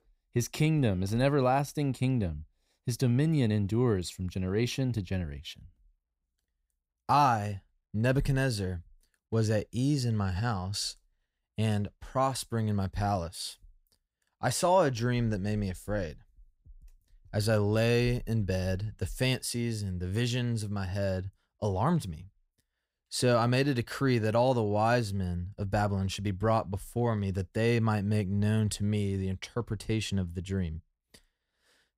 His kingdom is an everlasting kingdom, his dominion endures from generation to generation. I Nebuchadnezzar was at ease in my house and prospering in my palace. I saw a dream that made me afraid. As I lay in bed, the fancies and the visions of my head alarmed me. So I made a decree that all the wise men of Babylon should be brought before me, that they might make known to me the interpretation of the dream.